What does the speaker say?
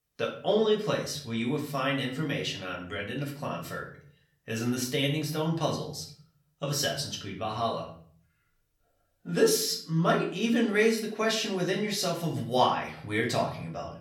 The only place where you will find information on Brendan of Clonfert is in the Standing Stone puzzles of Assassin's Creed Valhalla. This might even raise the question within yourself of why we are talking about